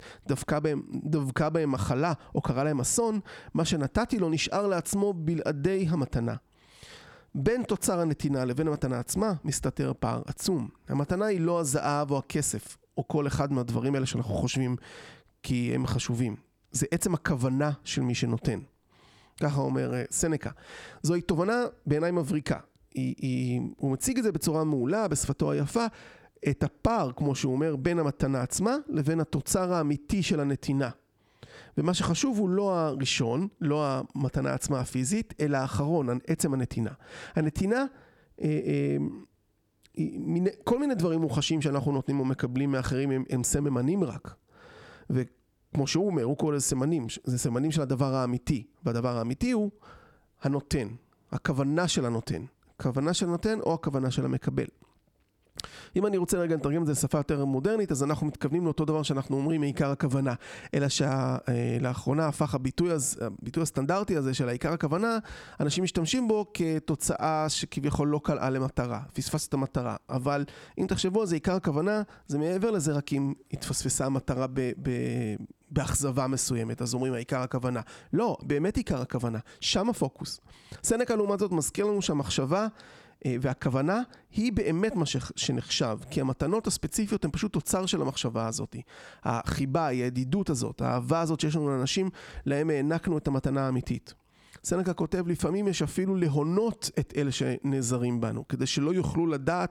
דבקה בהם מחלה או קרה להם אסון מה שנתתי לו נשאר לעצמו בלעדי המתנה. בין תוצר הנתינה לבין המתנה עצמה מסתתר פער עצום המתנה היא לא הזהב או הכסף או כל אחד מהדברים האלה שאנחנו חושבים כי הם חשובים. זה עצם הכוונה של מי שנותן. ככה אומר סנקה. זוהי תובנה בעיניי מבריקה. היא, היא, הוא מציג את זה בצורה מעולה, בשפתו היפה, את הפער, כמו שהוא אומר, בין המתנה עצמה לבין התוצר האמיתי של הנתינה. ומה שחשוב הוא לא הראשון, לא המתנה עצמה הפיזית, אלא האחרון, עצם הנתינה. הנתינה... אה, אה, כל מיני דברים מוחשים שאנחנו נותנים או מקבלים מאחרים הם, הם סממנים רק. וכמו שהוא אומר, הוא קורא לזה סמנים, זה סמנים של הדבר האמיתי, והדבר האמיתי הוא הנותן, הכוונה של הנותן, כוונה של הנותן או הכוונה של המקבל. אם אני רוצה רגע לתרגם את זה לשפה יותר מודרנית, אז אנחנו מתכוונים לאותו לא דבר שאנחנו אומרים מעיקר הכוונה. אלא שלאחרונה שה... הפך הביטוי, הז... הביטוי הסטנדרטי הזה של העיקר הכוונה, אנשים משתמשים בו כתוצאה שכביכול לא קלעה למטרה. פספס את המטרה. אבל אם תחשבו על זה, עיקר הכוונה, זה מעבר לזה רק אם התפספסה המטרה ב... ב... באכזבה מסוימת. אז אומרים העיקר הכוונה. לא, באמת עיקר הכוונה. שם הפוקוס. סנקה לעומת זאת, מזכיר לנו שהמחשבה... והכוונה היא באמת מה שנחשב, כי המתנות הספציפיות הן פשוט תוצר של המחשבה הזאת. החיבה, היא, הידידות הזאת, האהבה הזאת שיש לנו לאנשים, להם הענקנו את המתנה האמיתית. סנקה כותב, לפעמים יש אפילו להונות את אלה שנעזרים בנו, כדי שלא יוכלו